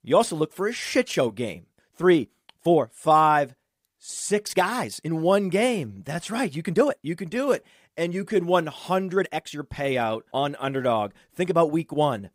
You also look for a shit show game three, four, five, six guys in one game. That's right. You can do it. You can do it and you could 100x your payout on underdog think about week one